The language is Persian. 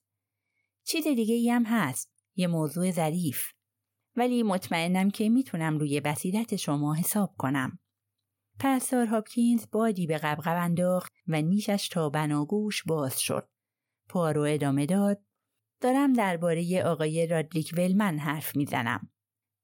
چیز دیگه ای هم هست، یه موضوع ظریف ولی مطمئنم که میتونم روی بسیدت شما حساب کنم. پرسار هاپکینز بادی به قبقب انداخت و نیشش تا بناگوش باز شد. پارو ادامه داد دارم درباره آقای رادلیک ولمن حرف میزنم